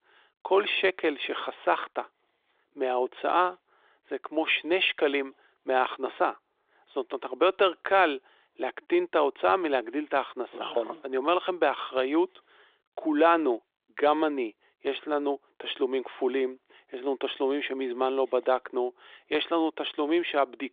כל שקל שחסכת מההוצאה, זה כמו שני שקלים מההכנסה. זאת אומרת, הרבה יותר קל להקטין את ההוצאה מלהגדיל את ההכנסה. נכון. אני אומר לכם באחריות, כולנו, גם אני, יש לנו תשלומים כפולים, יש לנו תשלומים שמזמן לא בדקנו, יש לנו תשלומים